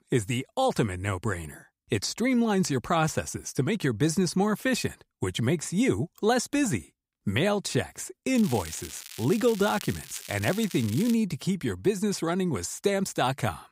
is the ultimate no brainer. It streamlines your processes to make your business more efficient, which makes you less busy. Mail checks, invoices, legal documents, and everything you need to keep your business running with Stamps.com